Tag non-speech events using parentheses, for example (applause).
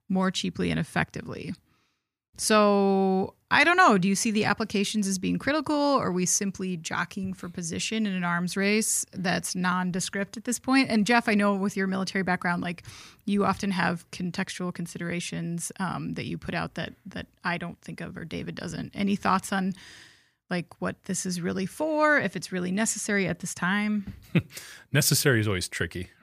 more cheaply and effectively so I don't know. Do you see the applications as being critical, or are we simply jockeying for position in an arms race that's nondescript at this point? And Jeff, I know with your military background, like you often have contextual considerations um, that you put out that that I don't think of, or David doesn't. Any thoughts on? Like, what this is really for, if it's really necessary at this time? (laughs) necessary is always tricky,